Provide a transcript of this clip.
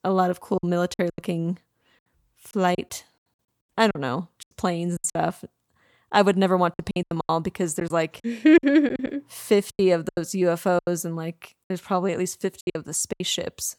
a lot of cool military-looking flight. I don't know, just planes and stuff. I would never want to paint them all because there's like 50 of those UFOs and like there's probably at least 50 of the spaceships